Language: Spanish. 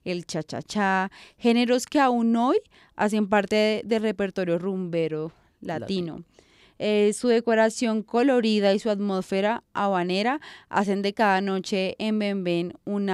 el cha-cha-cha, géneros que aún hoy hacen parte del de repertorio rumbero claro. latino. Eh, su decoración colorida y su atmósfera habanera hacen de cada noche en Bembén